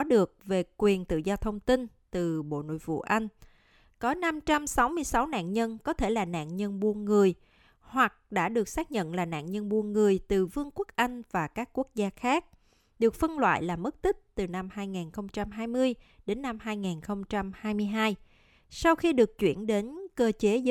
được về quyền tự do thông tin từ Bộ Nội vụ Anh, có 566 nạn nhân có thể là nạn nhân buôn người hoặc đã được xác nhận là nạn nhân buôn người từ Vương quốc Anh và các quốc gia khác, được phân loại là mất tích từ năm 2020 đến năm 2022. Sau khi được chuyển đến cơ chế